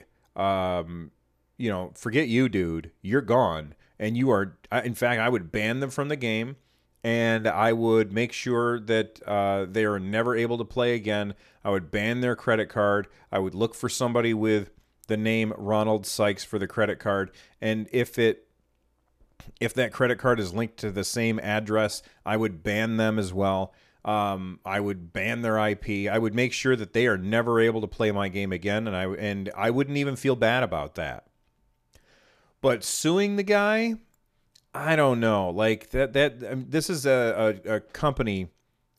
um, you know, forget you, dude. You're gone, and you are. In fact, I would ban them from the game. And I would make sure that uh, they are never able to play again. I would ban their credit card. I would look for somebody with the name Ronald Sykes for the credit card. And if it if that credit card is linked to the same address, I would ban them as well. Um, I would ban their IP. I would make sure that they are never able to play my game again. and I, and I wouldn't even feel bad about that. But suing the guy, I don't know. like that that this is a, a, a company